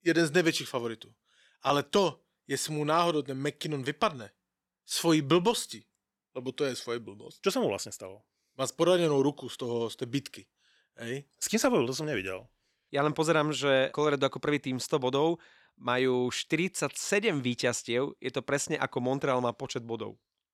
jeden z najväčších favoritov. Ale to, jestli mu náhodou ten McKinnon vypadne svojí blbosti, lebo to je svoje blbosti. Čo sa mu vlastne stalo? Má sporadenou ruku z, toho, z tej bitky. Hey, s kým sa bojujú? To som nevidel. Ja len pozerám, že Colorado ako prvý tým 100 bodov, majú 47 výťastiev, je to presne ako Montreal má počet bodov.